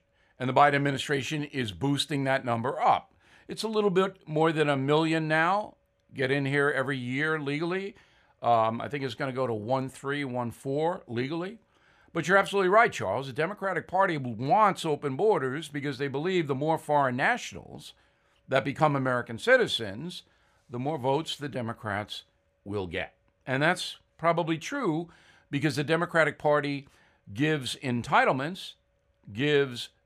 And the Biden administration is boosting that number up. It's a little bit more than a million now get in here every year legally. Um, I think it's going to go to one, three, one, four legally. But you're absolutely right, Charles. The Democratic Party wants open borders because they believe the more foreign nationals that become American citizens. The more votes the Democrats will get. And that's probably true because the Democratic Party gives entitlements, gives